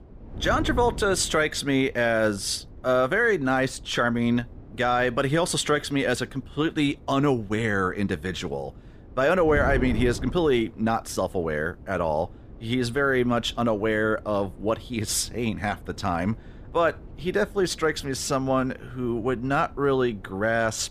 John Travolta strikes me as a very nice, charming guy, but he also strikes me as a completely unaware individual. By unaware, I mean he is completely not self aware at all he's very much unaware of what he is saying half the time but he definitely strikes me as someone who would not really